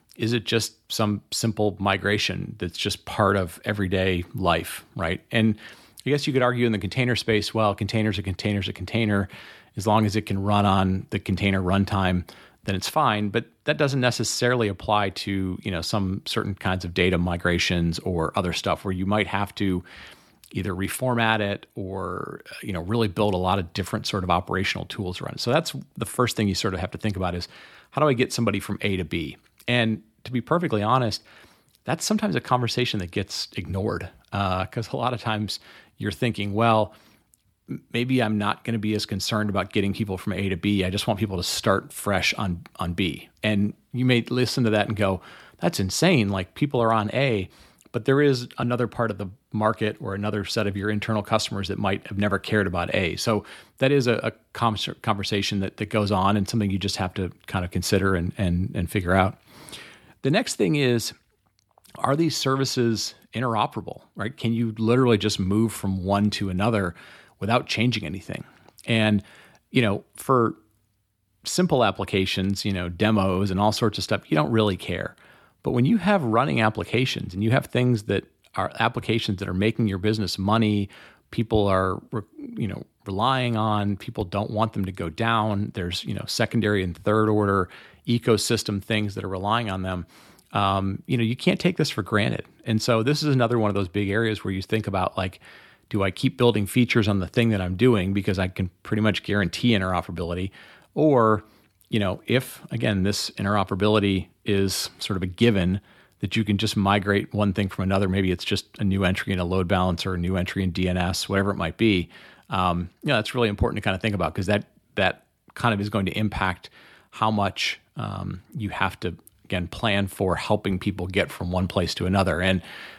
is it just some simple migration that's just part of everyday life, right? And I guess you could argue in the container space, well, a containers a container's a container. As long as it can run on the container runtime, then it's fine. But that doesn't necessarily apply to, you know, some certain kinds of data migrations or other stuff where you might have to Either reformat it or you know really build a lot of different sort of operational tools around. It. So that's the first thing you sort of have to think about is how do I get somebody from A to B? And to be perfectly honest, that's sometimes a conversation that gets ignored because uh, a lot of times you're thinking, well, maybe I'm not going to be as concerned about getting people from A to B. I just want people to start fresh on on B. And you may listen to that and go, that's insane. Like people are on A but there is another part of the market or another set of your internal customers that might have never cared about a so that is a, a conversation that, that goes on and something you just have to kind of consider and, and, and figure out the next thing is are these services interoperable right can you literally just move from one to another without changing anything and you know for simple applications you know demos and all sorts of stuff you don't really care but when you have running applications and you have things that are applications that are making your business money, people are you know relying on people don't want them to go down. There's you know secondary and third order ecosystem things that are relying on them. Um, you know you can't take this for granted. And so this is another one of those big areas where you think about like, do I keep building features on the thing that I'm doing because I can pretty much guarantee interoperability, or? You know, if again, this interoperability is sort of a given that you can just migrate one thing from another, maybe it's just a new entry in a load balance or a new entry in DNS, whatever it might be, um, you know, that's really important to kind of think about because that that kind of is going to impact how much um, you have to again plan for helping people get from one place to another. And,